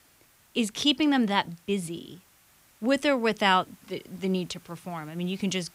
is keeping them that busy with or without the, the need to perform? I mean, you can just